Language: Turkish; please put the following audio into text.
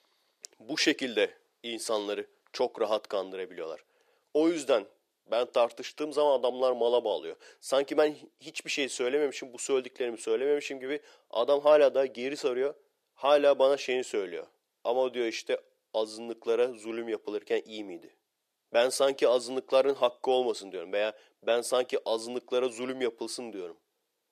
Bu şekilde insanları çok rahat kandırabiliyorlar. O yüzden ben tartıştığım zaman adamlar mala bağlıyor. Sanki ben hiçbir şey söylememişim. Bu söylediklerimi söylememişim gibi. Adam hala da geri sarıyor. Hala bana şeyini söylüyor. Ama diyor işte azınlıklara zulüm yapılırken iyi miydi? Ben sanki azınlıkların hakkı olmasın diyorum. Veya ben sanki azınlıklara zulüm yapılsın diyorum.